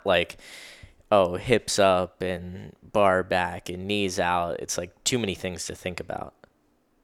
like oh, hips up and bar back and knees out. It's like too many things to think about.